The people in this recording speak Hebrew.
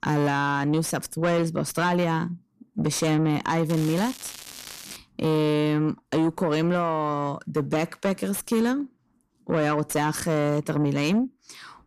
על ה-New South Wales באוסטרליה בשם אייבן מילאט. היו קוראים לו The Backpackers Killer, הוא היה רוצח תרמילאים.